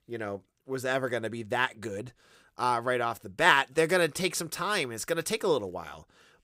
you know, was ever going to be that good uh, right off the bat. They're going to take some time. It's going to take a little while.